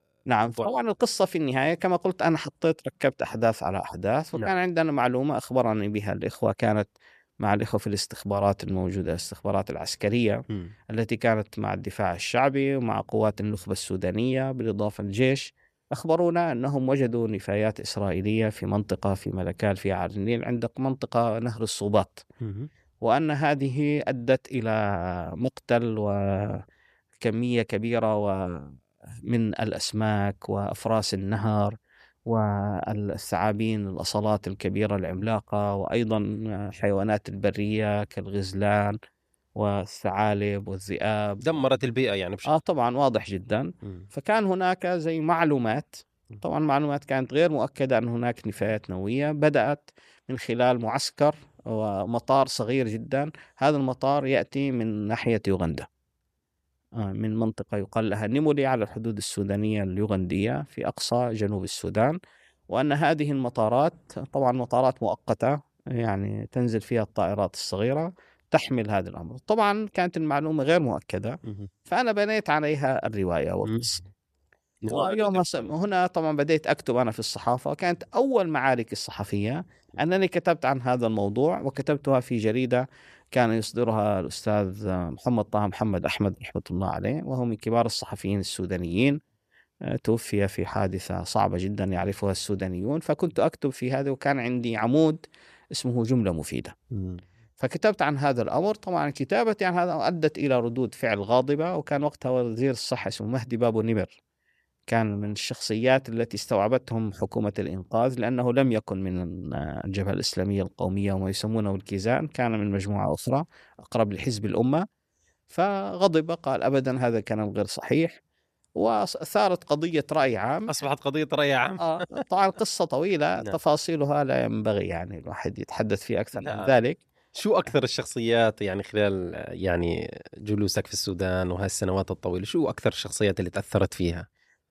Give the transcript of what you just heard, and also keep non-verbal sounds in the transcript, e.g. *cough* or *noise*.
نعم طبعا و... القصه في النهايه كما قلت انا حطيت ركبت احداث على احداث جا. وكان عندنا معلومه أخبرني بها الاخوه كانت مع الاخوه في الاستخبارات الموجوده الاستخبارات العسكريه م. التي كانت مع الدفاع الشعبي ومع قوات النخبه السودانيه بالاضافه للجيش اخبرونا انهم وجدوا نفايات اسرائيليه في منطقه في ملكال في النيل عند منطقه نهر الصوبات م. وان هذه ادت الى مقتل وكمية كبيره و من الاسماك وافراس النهر والثعابين الاصالات الكبيره العملاقه وايضا حيوانات البريه كالغزلان والثعالب والذئاب دمرت البيئه يعني بشكل اه طبعا واضح جدا م. فكان هناك زي معلومات طبعا معلومات كانت غير مؤكده ان هناك نفايات نوويه بدات من خلال معسكر ومطار صغير جدا هذا المطار ياتي من ناحيه يوغندا من منطقة يقال لها نيمولي على الحدود السودانية اليوغندية في أقصى جنوب السودان وأن هذه المطارات طبعا مطارات مؤقتة يعني تنزل فيها الطائرات الصغيرة تحمل هذا الأمر طبعا كانت المعلومة غير مؤكدة فأنا بنيت عليها الرواية والمسك. هنا طبعا بديت اكتب انا في الصحافه وكانت اول معارك الصحفيه انني كتبت عن هذا الموضوع وكتبتها في جريده كان يصدرها الاستاذ محمد طه محمد احمد رحمه الله عليه وهو من كبار الصحفيين السودانيين توفي في حادثه صعبه جدا يعرفها السودانيون فكنت اكتب في هذا وكان عندي عمود اسمه جمله مفيده فكتبت عن هذا الامر طبعا كتابتي عن هذا ادت الى ردود فعل غاضبه وكان وقتها وزير الصحه اسمه مهدي بابو نمر كان من الشخصيات التي استوعبتهم حكومة الإنقاذ لأنه لم يكن من الجبهة الإسلامية القومية وما يسمونه الكيزان كان من مجموعة أخرى أقرب لحزب الأمة فغضب قال أبدا هذا كان غير صحيح وثارت قضية رأي عام أصبحت قضية رأي عام آه *applause* طبعا قصة طويلة *applause* تفاصيلها لا ينبغي يعني الواحد يتحدث فيها أكثر من ذلك شو أكثر الشخصيات يعني خلال يعني جلوسك في السودان وهالسنوات الطويلة شو أكثر الشخصيات اللي تأثرت فيها